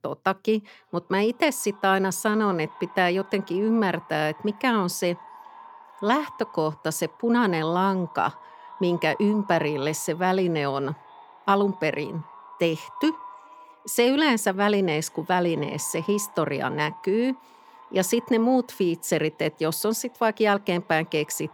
totakin. Mutta mä itse sitä aina sanon, että pitää jotenkin ymmärtää, että mikä on se lähtökohta, se punainen lanka minkä ympärille se väline on alun perin tehty. Se yleensä välineessä, kun välineessä historia näkyy. Ja sitten ne muut fiitserit, että jos on sitten vaikka jälkeenpäin